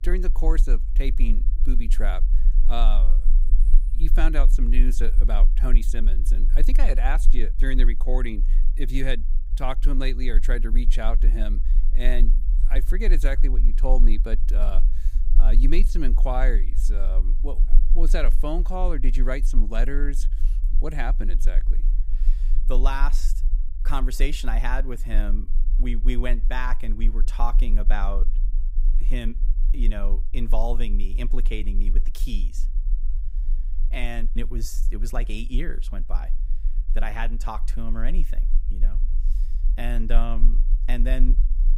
during the course of taping booby trap uh, you found out some news about tony simmons and i think i had asked you during the recording if you had talked to him lately or tried to reach out to him and I forget exactly what you told me, but uh, uh, you made some inquiries. Um, what was that—a phone call or did you write some letters? What happened exactly? The last conversation I had with him, we, we went back and we were talking about him, you know, involving me, implicating me with the keys. And it was it was like eight years went by that I hadn't talked to him or anything, you know, and um, and then